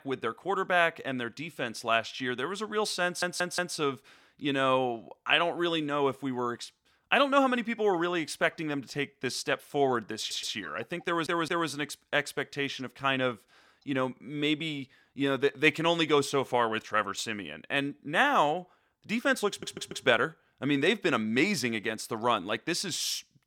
with their quarterback and their defense last year. There was a real sense of, you know, I don't really know if we were, ex- I don't know how many people were really expecting them to take this step forward this year. I think there was an ex- expectation of kind of, you know, maybe you know th- they can only go so far with Trevor Simeon, and now. Defense looks better. I mean, they've been amazing against the run. Like this is